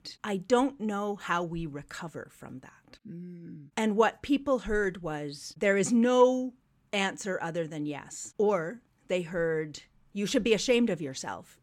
I don't know how we recover from that. Mm. And what people heard was, there is no answer other than yes. Or they heard, you should be ashamed of yourself